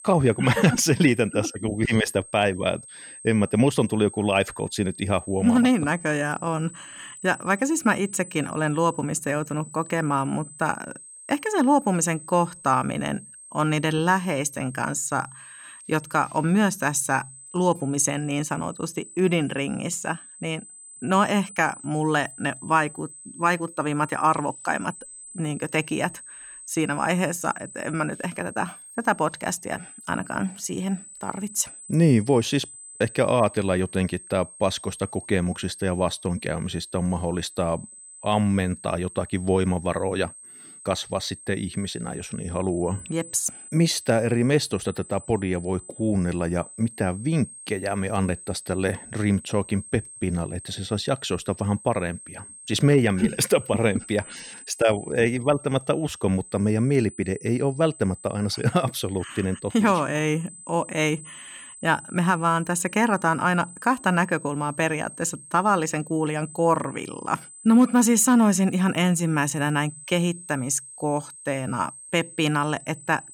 Kauhja kun mä selitän tässä kuin viimeistä päivää, en mä että musta on tuli joku lifeguardsi nyt ihan huomaamatta. No niin näköjään on. Ja vaikka siis mä itsekin olen luopumista joutunut kokemaan, mutta ehkä se luopumisen kohtaaminen on niiden läheisten kanssa, jotka on myös tässä luopumisen niin sanotusti ydinringissä, niin no ehkä mulle ne vaikut- vaikuttavimmat ja arvokkaimmat niinkö tekijät siinä vaiheessa, että en mä nyt ehkä tätä, tätä podcastia ainakaan siihen tarvitse. Niin, voisi siis ehkä ajatella jotenkin, että tämä paskosta kokemuksista ja vastoinkäymisistä on mahdollista ammentaa jotakin voimavaroja Kasva sitten ihmisinä, jos niin haluaa. Jeps. Mistä eri mestosta tätä podia voi kuunnella ja mitä vinkkejä me annettaisiin tälle Dream Talkin peppinalle, että se saisi jaksoista vähän parempia. Siis meidän mielestä parempia. Sitä ei välttämättä usko, mutta meidän mielipide ei ole välttämättä aina se absoluuttinen totuus. Joo, ei. Oh, ei. Ja mehän vaan tässä kerrotaan aina kahta näkökulmaa periaatteessa tavallisen kuulijan korvilla. No, mutta mä siis sanoisin ihan ensimmäisenä näin kehittämiskohteena Peppinalle, että